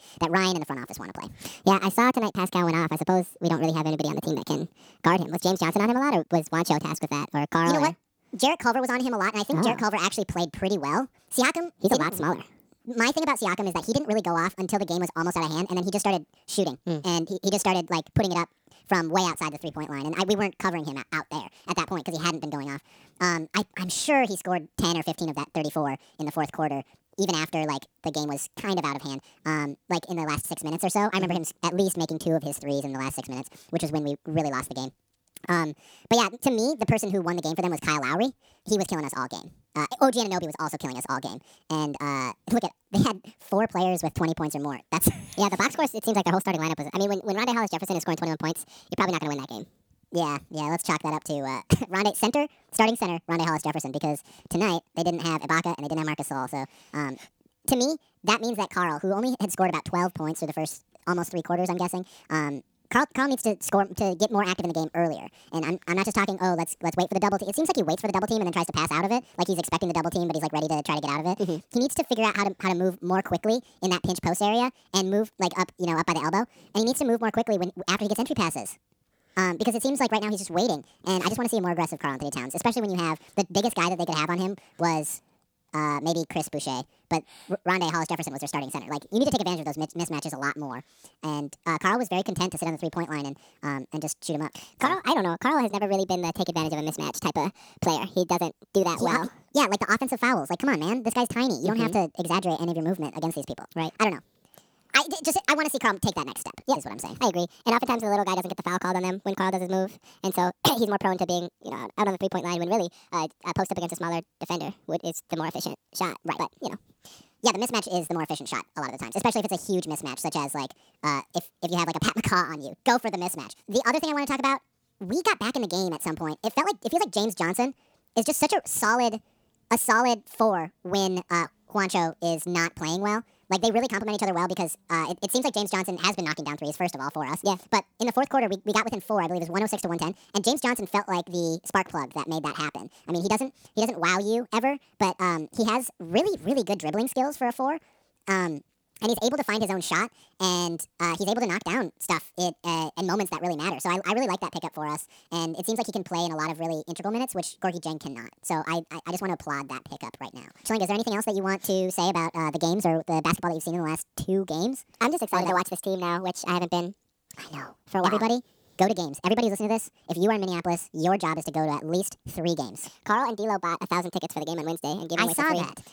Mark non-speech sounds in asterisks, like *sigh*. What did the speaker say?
that Ryan and the front office want to play. Yeah, I saw tonight Pascal went off. I suppose we don't really have anybody on the team that can. Guard him was James Johnson on him a lot, or was Wancho tasked with that? Or Carl, you know or... what? Jarrett Culver was on him a lot, and I think oh. Jarrett Culver actually played pretty well. Siakam, he's a didn't... lot smaller. My thing about Siakam is that he didn't really go off until the game was almost out of hand, and then he just started shooting mm. and he, he just started like putting it up. From way outside the three-point line, and I we weren't covering him out there at that point because he hadn't been going off. Um, I I'm sure he scored ten or fifteen of that thirty-four in the fourth quarter, even after like the game was kind of out of hand, um, like in the last six minutes or so. I remember mm-hmm. him at least making two of his threes in the last six minutes, which was when we really lost the game. Um. But yeah, to me, the person who won the game for them was Kyle Lowry. He was killing us all game. Uh OG Ananobi was also killing us all game. And uh, look at they had four players with twenty points or more. That's *laughs* yeah, the box scores it seems like their whole starting lineup was I mean, when when Ronde Hollis Jefferson is scoring twenty one points, you're probably not gonna win that game. Yeah, yeah. Let's chalk that up to uh *laughs* Ronde center. Starting center ronde Hollis Jefferson because tonight they didn't have Ibaka and they didn't have Marcus. Saul. So, um, to me, that means that Carl, who only had scored about twelve points through the first almost three quarters, I'm guessing. Um, Carl Carl needs to score to get more active in the game earlier and i'm I'm not just talking oh let's let's wait for the double team. It seems like he waits for the double team and then tries to pass out of it like he's expecting the double team, but he's like ready to try to get out of it. Mm-hmm. He needs to figure out how to how to move more quickly in that pinch post area and move like up you know up by the elbow, and he needs to move more quickly when after he gets entry passes um because it seems like right now he's just waiting. And I just want to see a more aggressive Carl Anthony Towns, especially when you have the biggest guy that they could have on him was uh, maybe Chris Boucher, but Rondé Hollis Jefferson was their starting center. Like you need to take advantage of those m- mismatches a lot more. And uh, Carl was very content to sit on the three point line and um, and just shoot him up. Carl, so. I don't know. Carl has never really been the take advantage of a mismatch type of player. He doesn't do that he, well he, yeah like the offensive fouls like come on man this guy's tiny you mm-hmm. don't have to exaggerate any of your movement against these people right i don't know i d- just i want to see carl take that next step yep. is what i'm saying i agree and oftentimes the little guy doesn't get the foul called on them when carl does his move and so *clears throat* he's more prone to being you know out, out on the three-point line when really uh, a post up against a smaller defender would is the more efficient shot right but you know yeah the mismatch is the more efficient shot a lot of the times especially if it's a huge mismatch such as like uh if if you have like a pat mccaw on you go for the mismatch the other thing i want to talk about we got back in the game at some point it felt like it feels like james johnson is just such a solid a solid four when uh Juancho is not playing well like they really complement each other well because uh, it it seems like James Johnson has been knocking down threes first of all for us yeah but in the fourth quarter we we got within four I believe is one hundred six to one ten and James Johnson felt like the spark plug that made that happen I mean he doesn't he doesn't wow you ever but um, he has really really good dribbling skills for a four um and he's able to find his own shot and. Uh, he's able to knock down stuff it and uh, moments that really matter. So I I really like that pickup for us, and it seems like he can play in a lot of really integral minutes, which Gorgie Jang cannot. So I, I, I just want to applaud that pickup right now. Chilinga, is there anything else that you want to say about uh, the games or the basketball that you've seen in the last two games? I'm just excited that... to watch this team now, which I haven't been. I know for a while, everybody. Go to games. Everybody who's listening to this, if you are in Minneapolis, your job is to go to at least three games. Carl and D-Lo bought a thousand tickets for the game on Wednesday and gave them I away for free. I saw that.